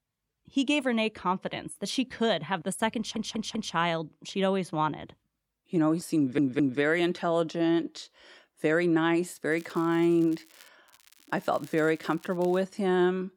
He gave Renee confidence that she could have the second child she'd always wanted. You know, he seemed very intelligent, very nice, very kind. I felt very comfortable with him.